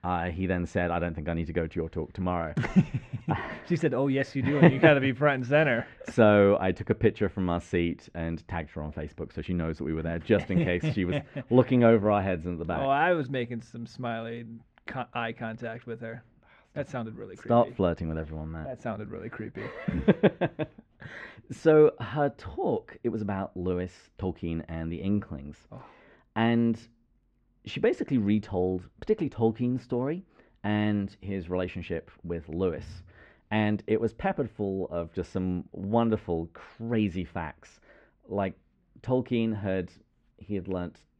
Uh, he then said, I don't think I need to go to your talk tomorrow. she said, oh, yes, you do. And you got to be front and center. so I took a picture from our seat and tagged her on Facebook. So she knows that we were there just in case she was looking over our heads in the back. Oh, I was making some smiley co- eye contact with her. That sounded really creepy. Stop flirting with everyone, Matt. That sounded really creepy. so her talk, it was about Lewis, Tolkien and the Inklings. Oh. And- she basically retold, particularly Tolkien's story, and his relationship with Lewis, and it was peppered full of just some wonderful, crazy facts, like Tolkien had he had learnt